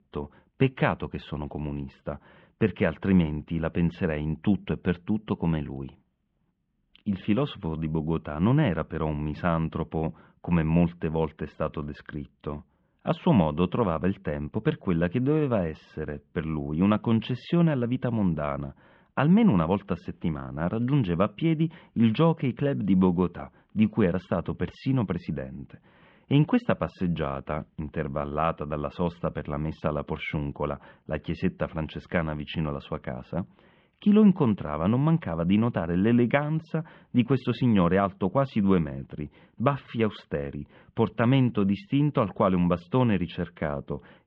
Peccato che sono comunista, perché altrimenti la penserei in tutto e per tutto come lui. Il filosofo di Bogotà non era però un misantropo come molte volte è stato descritto. A suo modo trovava il tempo per quella che doveva essere per lui una concessione alla vita mondana. Almeno una volta a settimana raggiungeva a piedi il Jockey Club di Bogotà, di cui era stato persino presidente. E in questa passeggiata, intervallata dalla sosta per la messa alla Porciuncola, la chiesetta francescana vicino alla sua casa, chi lo incontrava non mancava di notare l'eleganza di questo signore alto quasi due metri, baffi austeri, portamento distinto al quale un bastone ricercato